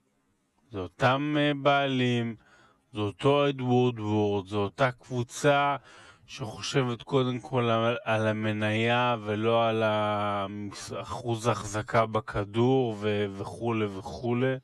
זה אותם בעלים, זה אותו אדוורדבורד, זו אותה קבוצה שחושבת קודם כל על המניה ולא על אחוז החזקה בכדור ו- וכולי וכולי